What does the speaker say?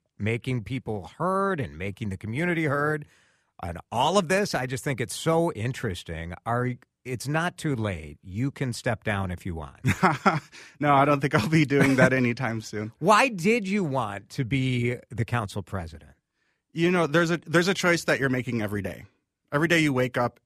making people heard and making the community heard and all of this i just think it's so interesting are it's not too late you can step down if you want no i don't think i'll be doing that anytime soon why did you want to be the council president you know there's a there's a choice that you're making every day every day you wake up